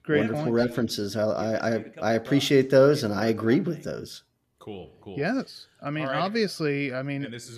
Great wonderful references. I I I appreciate those, and I agree with those. Yes, I mean obviously, I mean,